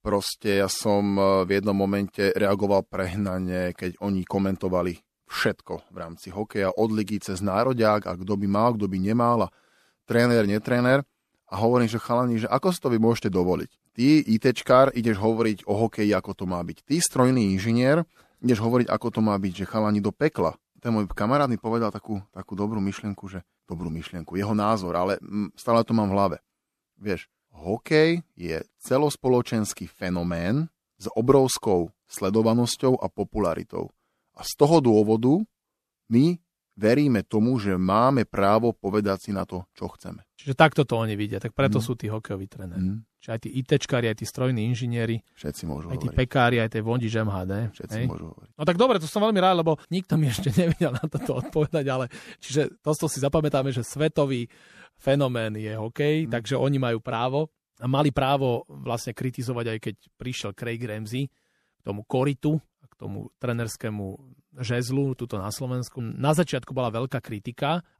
Proste ja som v jednom momente reagoval prehnane, keď oni komentovali všetko v rámci hokeja, od ligy cez nároďák a kto by mal, kto by nemal a tréner, netréner. A hovorím, že chalani, že ako si to vy môžete dovoliť? Ty, ITčkár, ideš hovoriť o hokeji, ako to má byť. Ty, strojný inžinier, ideš hovoriť, ako to má byť, že chalani do pekla. Ten môj kamarát mi povedal takú, takú dobrú myšlienku, že dobrú myšlienku, jeho názor, ale stále to mám v hlave. Vieš, hokej je celospoločenský fenomén s obrovskou sledovanosťou a popularitou. A z toho dôvodu my Veríme tomu, že máme právo povedať si na to, čo chceme. Čiže takto to oni vidia, tak preto mm. sú tí hokejoví tréneri. Mm. Čiže aj tí ITčkári, aj tí strojní inžinieri, Všetci môžu aj tí hovoriť. pekári, aj tie vondiši MHD. Všetci hey? môžu hovoriť. No tak dobre, to som veľmi rád, lebo nikto mi ešte nevedel na toto odpovedať. ale Čiže toto to si zapamätáme, že svetový fenomén je hokej, mm. takže oni majú právo a mali právo vlastne kritizovať, aj keď prišiel Craig Ramsey k tomu koritu, k tomu trenerskému, žezlu tuto na Slovensku. Na začiatku bola veľká kritika